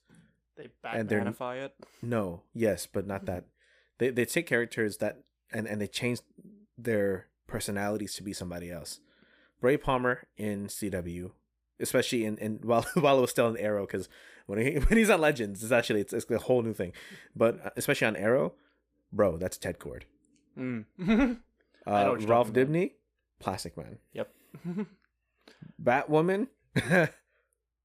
they back identify it no yes but not that They they take characters that and and they change their personalities to be somebody else. Bray Palmer in CW, especially in, in while while it was still in Arrow, because when he when he's on Legends, it's actually it's it's a whole new thing. But especially on Arrow, bro, that's Ted Cord. Mm. uh, Ralph Dibney, Plastic Man. Yep. Batwoman.